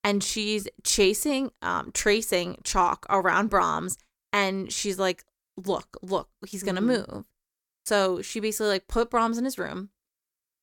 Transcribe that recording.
and she's chasing um tracing chalk around brahms and she's like look look he's gonna mm-hmm. move so she basically like put brahms in his room